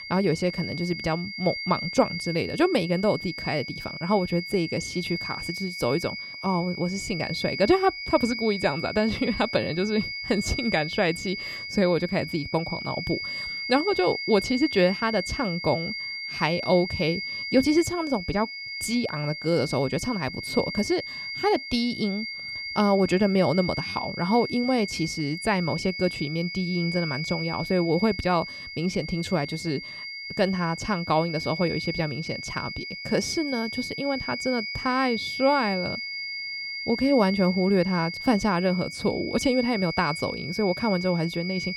然后有些可能就是比较莽莽撞之类的，就每一个人都有自己可爱的地方。然后我觉得这一个吸取卡斯就是走一种哦，我是性感帅哥，就他他不是故意这样子啊，但是因为他本人就是很性感帅气，所以我就开始自己疯狂脑补。然后就我其实觉得他的唱功还 OK，尤其是唱那种比较激昂的歌的时候，我觉得唱的还不错。可是他的低音，啊、呃，我觉得没有那么的好。然后因为其实，在某些歌曲里面，低音真的蛮重要，所以我会比较明显听出来，就是跟他唱高音的时候会有一些比较明显的差别。可是呢，就是因为他真的太帅了，我可以完全忽略他犯下任何错误，而且因为他也没有大走音，所以我看完之后，我还是觉得内心